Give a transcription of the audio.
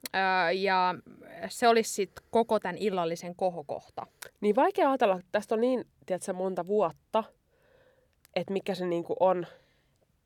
Ja se olisi sitten koko tämän illallisen kohokohta. Niin vaikea ajatella, että tästä on niin tiedätkö, monta vuotta, että mikä se niin on